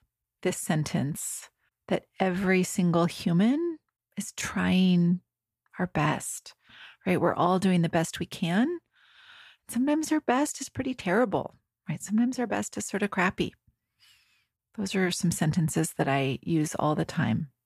this sentence that every single human is trying our best, right? We're all doing the best we can. Sometimes our best is pretty terrible, right? Sometimes our best is sort of crappy. Those are some sentences that I use all the time.